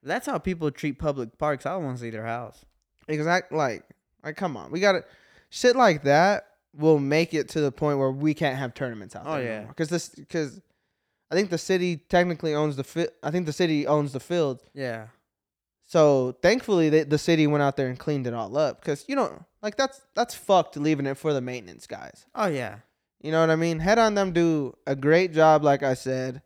that's how people treat public parks. i don't want to see their house. Exactly. like, like, come on, we gotta shit like that will make it to the point where we can't have tournaments out there. Oh, yeah. because no this, because i think the city technically owns the field. i think the city owns the field. yeah. so, thankfully, they, the city went out there and cleaned it all up. because, you know, like that's, that's fucked, leaving it for the maintenance guys. oh, yeah. you know what i mean? head on them do a great job, like i said.